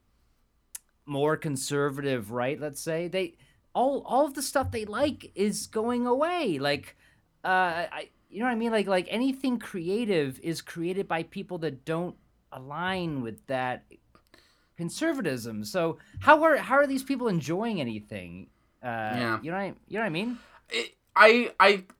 more conservative right. Let's say they all all of the stuff they like is going away. Like, uh, I, you know what I mean? Like like anything creative is created by people that don't align with that conservatism. So how are how are these people enjoying anything? Uh, yeah. you know, I, you know what I mean. It, I